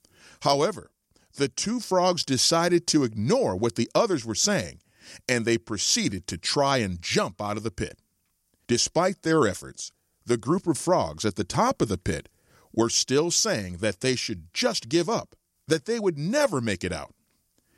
However, the two frogs decided to ignore what the others were saying and they proceeded to try and jump out of the pit. Despite their efforts, the group of frogs at the top of the pit were still saying that they should just give up that they would never make it out